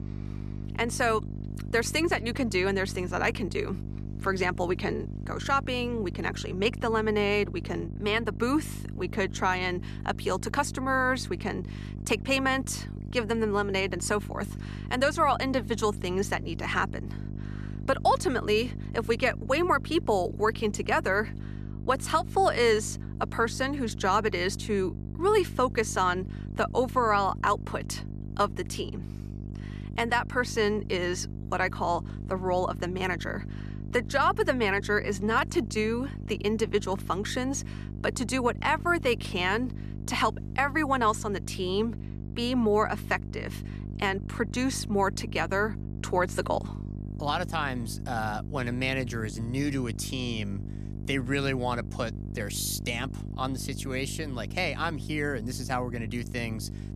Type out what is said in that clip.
And so there's things that you can do and there's things that I can do. For example, we can go shopping, we can actually make the lemonade, we can man the booth, we could try and appeal to customers, we can take payment give them the lemonade and so forth. And those are all individual things that need to happen. But ultimately, if we get way more people working together, what's helpful is a person whose job it is to really focus on the overall output of the team. And that person is what I call the role of the manager. The job of the manager is not to do the individual functions, but to do whatever they can to help everyone else on the team. Be more effective and produce more together towards the goal. A lot of times, uh, when a manager is new to a team, they really want to put their stamp on the situation. Like, hey, I'm here and this is how we're going to do things.